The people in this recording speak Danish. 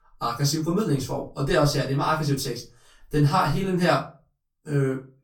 aggressiv formidlingsform, og det er også her, det er en meget aggressiv tekst. Den har hele den her